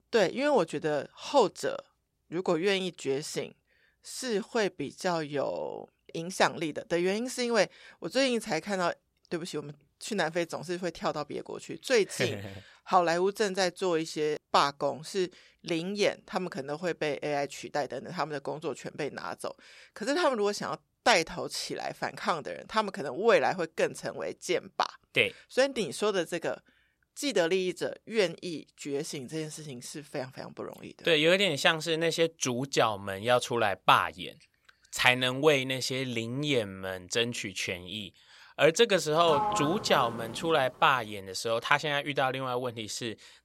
对，因为我觉得后者如果愿意觉醒，是会比较有影响力的。的原因是因为我最近才看到，对不起，我们去南非总是会跳到别国去。最近 。好莱坞正在做一些罢工，是灵演他们可能会被 AI 取代，等等，他们的工作全被拿走。可是，他们如果想要带头起来反抗的人，他们可能未来会更成为剑霸。对，所以你说的这个既得利益者愿意觉醒这件事情是非常非常不容易的。对，有一点像是那些主角们要出来罢演，才能为那些灵演们争取权益。而这个时候，主角们出来罢演的时候，他现在遇到另外问题是